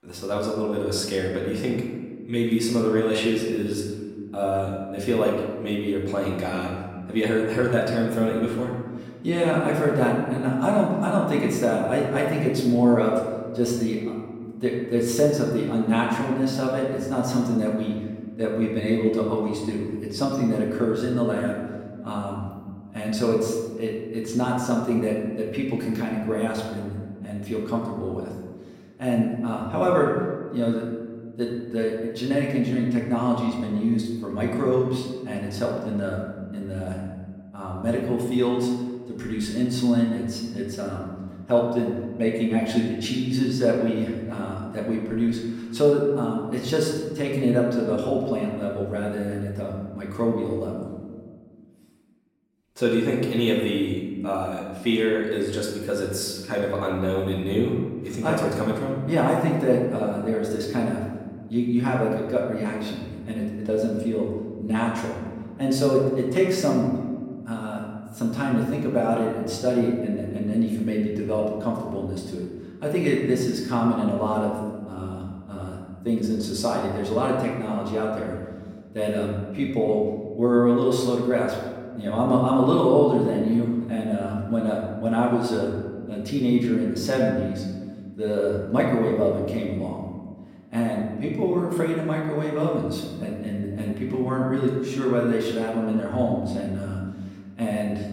so that was a little bit of a scare but do you think maybe some of the real issues is uh they feel like maybe you're playing god have you heard heard that term thrown at you before yeah i've heard that and i don't i don't think it's that i, I think it's more of just the uh, the the sense of the unnaturalness of it it's not something that we that we've been able to always do it's something that occurs in the lab um and so it's, it, it's not something that, that people can kind of grasp and, and feel comfortable with. And uh, however, you know, the, the, the genetic engineering technology has been used for microbes, and it's helped in the, in the uh, medical fields to produce insulin. It's, it's um, helped in making actually the cheeses that we, uh, that we produce. So um, it's just taking it up to the whole plant level rather than at the microbial level so do you think any of the uh, fear is just because it's kind of unknown and new you think that's I, where it's coming from yeah i think that uh, there's this kind of you, you have like a gut reaction and it, it doesn't feel natural and so it, it takes some uh, some time to think about it and study it and, and then you can maybe develop a comfortableness to it i think that this is common in a lot of uh, uh, things in society there's a lot of technology out there that um, people were a little slow to grasp you know, I'm a, I'm a little older than you, and uh, when uh when I was a, a teenager in the 70s, the microwave oven came along, and people were afraid of microwave ovens, and and, and people weren't really sure whether they should have them in their homes, and uh, and